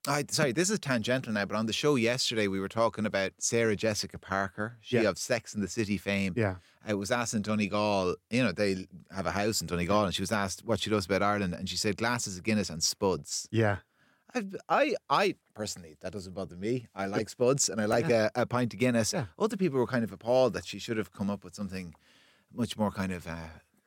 I Sorry, this is tangential now, but on the show yesterday, we were talking about Sarah Jessica Parker. She yeah. of Sex and the City fame. Yeah. I was asked in Donegal, you know, they have a house in Donegal, yeah. and she was asked what she does about Ireland. And she said, glasses of Guinness and spuds. Yeah. I've, I I personally, that doesn't bother me. I like spuds and I like yeah. a, a pint of Guinness. Yeah. Other people were kind of appalled that she should have come up with something much more kind of. Uh,